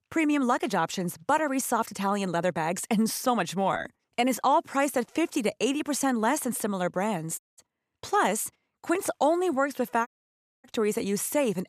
premium luggage options, buttery soft Italian leather bags, and so much more. And is all priced at fifty to eighty percent less than similar brands. Plus, Quince only works with factories that use safe and